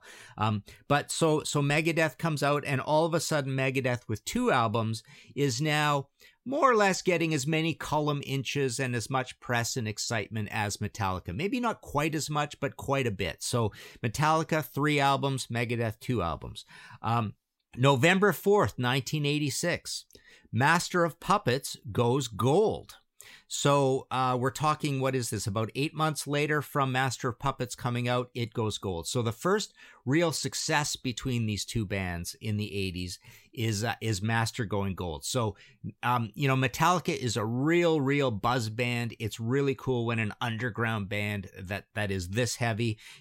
Um, but so, so Megadeth comes out and all of a sudden Megadeth with two albums is now more or less getting as many column inches and as much press and excitement as Metallica, maybe not quite as much, but quite a bit. So Metallica three albums, Megadeth two albums. Um, November fourth, nineteen eighty-six, Master of Puppets goes gold. So uh, we're talking. What is this? About eight months later from Master of Puppets coming out, it goes gold. So the first real success between these two bands in the eighties is uh, is Master going gold. So um, you know, Metallica is a real, real buzz band. It's really cool when an underground band that that is this heavy.